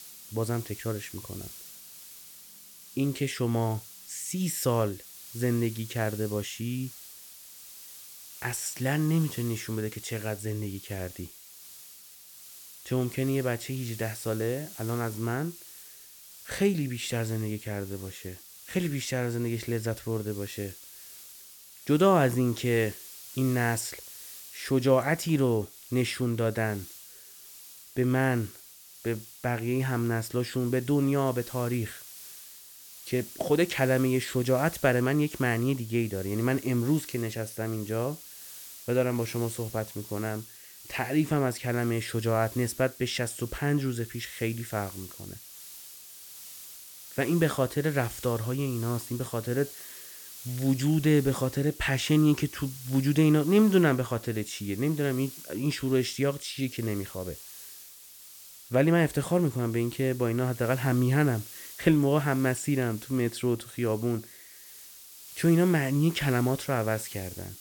بازم تکرارش میکنم اینکه شما سی سال زندگی کرده باشی اصلا نمیتونی نشون بده که چقدر زندگی کردی چه ممکنه یه بچه هیچ ده ساله الان از من خیلی بیشتر زندگی کرده باشه خیلی بیشتر از زندگیش لذت برده باشه جدا از اینکه این نسل شجاعتی رو نشون دادن به من به بقیه هم نسلاشون به دنیا به تاریخ که خود کلمه شجاعت برای من یک معنی دیگه ای داره یعنی من امروز که نشستم اینجا و دارم با شما صحبت میکنم تعریفم از کلمه شجاعت نسبت به 65 روز پیش خیلی فرق میکنه و این به خاطر رفتارهای ایناست این به خاطر وجوده به خاطر پشنیه که تو وجود اینا نمیدونم به خاطر چیه نمیدونم این شروع اشتیاق چیه که نمیخوابه ولی من افتخار میکنم به اینکه با اینا حداقل همیهنم خیلی موقع هم مسیرم تو مترو و تو خیابون چون اینا معنی کلمات رو عوض کردن